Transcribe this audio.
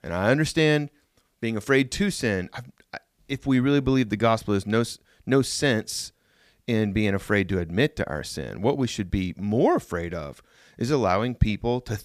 and i understand being afraid to sin if we really believe the gospel is no, no sense in being afraid to admit to our sin what we should be more afraid of is allowing people to